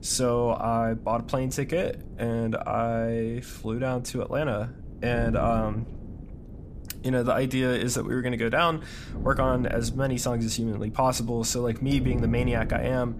so i bought a plane ticket and i flew down to atlanta and um you know the idea is that we were going to go down work on as many songs as humanly possible so like me being the maniac i am